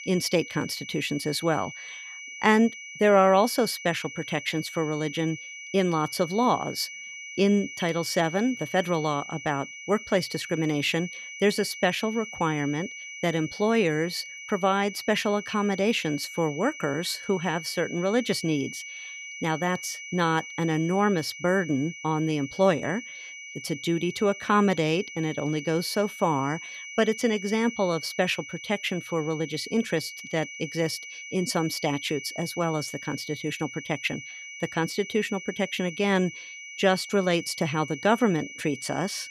in state constitutions as well. And there are also special protections for religion in lots of laws. In Title VII, the federal law about workplace discrimination, there's a special requirement that employers provide special accommodations for workers who have certain religious needs. Now, that's not an enormous burden on the employer. It's a duty to accommodate, and it only goes so far. But it's an example of special protection for religious interests that exist in some statutes, as well as the constitutional protection. The constitutional protection, again, just relates to how the government treats us.